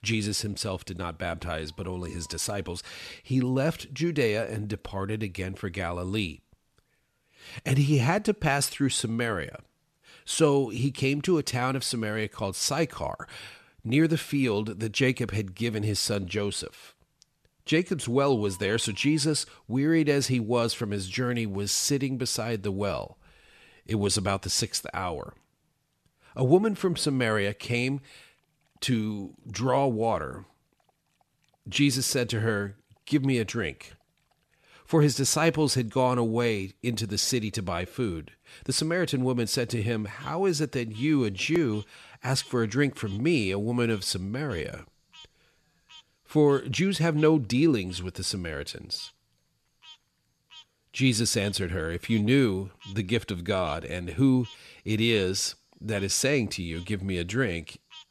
Jesus himself did not baptize, but only his disciples, he left Judea and departed again for Galilee. And he had to pass through Samaria. So he came to a town of Samaria called Sychar, near the field that Jacob had given his son Joseph. Jacob's well was there, so Jesus, wearied as he was from his journey, was sitting beside the well. It was about the sixth hour. A woman from Samaria came to draw water. Jesus said to her, Give me a drink. For his disciples had gone away into the city to buy food. The Samaritan woman said to him, How is it that you, a Jew, ask for a drink from me, a woman of Samaria? For Jews have no dealings with the Samaritans. Jesus answered her, If you knew the gift of God and who it is that is saying to you, Give me a drink,